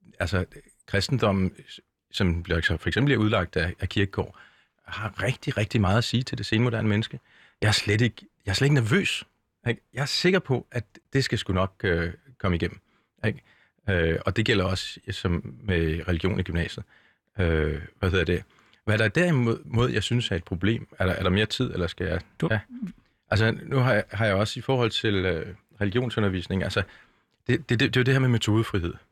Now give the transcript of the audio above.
altså kristendommen, som bliver for eksempel udlagt af, af kirkegård, har rigtig rigtig meget at sige til det senmoderne menneske. Jeg er slet ikke, jeg er slet ikke nervøs. Jeg er sikker på, at det skal sgu nok øh, komme igennem. Ikke? Øh, og det gælder også som, med religion i gymnasiet. Øh, hvad hedder det? Hvad er der derimod, jeg synes er et problem? Er der, er der mere tid, eller skal jeg... Ja? Altså, nu har jeg, har jeg også i forhold til øh, religionsundervisning, altså, det, det, det, det er jo det her med metodefrihed,